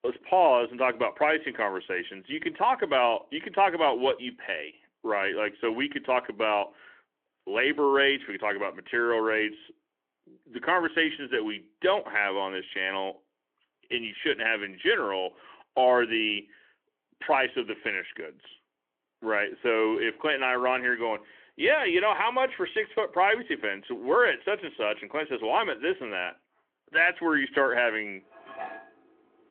let's pause and talk about pricing conversations. you can talk about you can talk about what you pay, right like so we could talk about labor rates, we could talk about material rates. The conversations that we don't have on this channel and you shouldn't have in general are the price of the finished goods. Right, so if Clint and I are on here going, yeah, you know, how much for six foot privacy fence? We're at such and such, and Clint says, "Well, I'm at this and that." That's where you start having